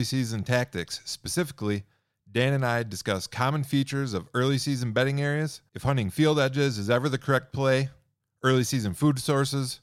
season tactics. Specifically, Dan and I discuss common features of early season bedding areas if hunting field edges is ever the correct play, early season food sources,